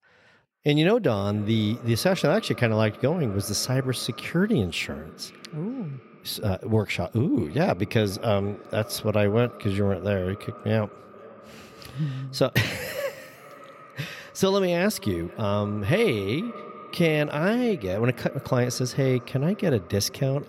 and you know don the the session i actually kind of liked going was the cybersecurity insurance Ooh. Uh, workshop Ooh, yeah because um, that's what i went because you weren't there it kicked me out mm-hmm. so So let me ask you, um, hey, can I get, when a client says, hey, can I get a discount